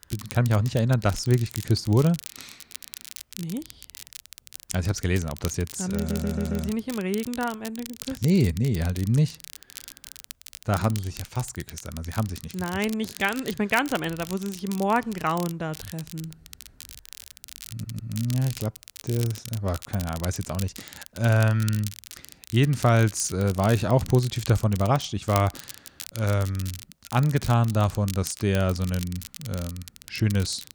kann mich auch nicht erinnern, dass wirklich geküsst wurde. Nicht? Also ich habe es gelesen, ob das jetzt. Haben äh, Sie nicht im Regen da am Ende geküsst? Nee, nee, halt eben nicht. Da haben sie sich ja fast geküsst, aber sie haben sich nicht geküsst. Nein, nicht ganz. Ich meine, ganz am Ende, da wo sie sich im Morgengrauen da treffen. Ja, ich glaube, das war keiner, weiß jetzt auch nicht. Ähm, jedenfalls äh, war ich auch positiv davon überrascht. Ich war ähm, angetan davon, dass der so ein ähm, schönes